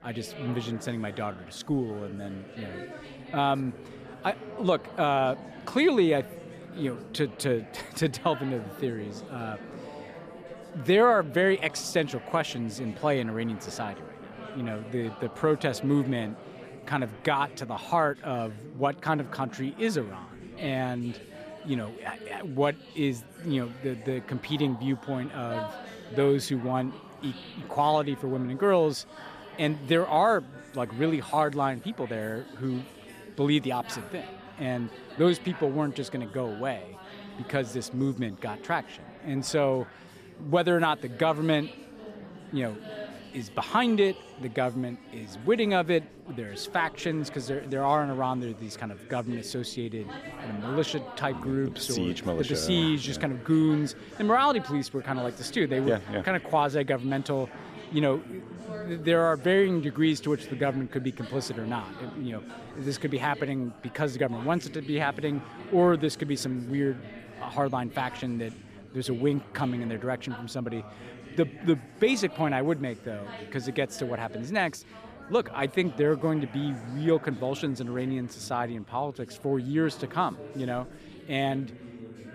I just envision sending my daughter to school and then you know, um, I look uh, clearly. I you know to to to delve into the theories. Uh, there are very existential questions in play in Iranian society right now. You know, the the protest movement kind of got to the heart of what kind of country is Iran and you know what is you know the the competing viewpoint of those who want e- equality for women and girls and there are like really hardline people there who believe the opposite thing and those people weren't just going to go away because this movement got traction and so whether or not the government you know is behind it. The government is witting of it. There's factions because there there are in Iran. There are these kind of government associated kind of militia type yeah, groups, the siege militia, the besieged, yeah. just kind of goons. The morality police were kind of like this too. They were yeah, yeah. kind of quasi governmental. You know, th- there are varying degrees to which the government could be complicit or not. It, you know, this could be happening because the government wants it to be happening, or this could be some weird uh, hardline faction that there's a wink coming in their direction from somebody. The the basic point I would make, though, because it gets to what happens next. Look, I think there are going to be real convulsions in Iranian society and politics for years to come. You know, and